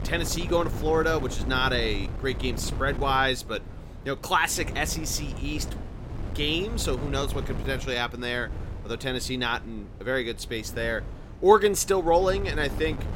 Tennessee going to Florida, which is not a great game spread wise, but you know, classic SEC East game. So who knows what could potentially happen there? Although Tennessee not in a very good space there. Oregon's still rolling, and I think,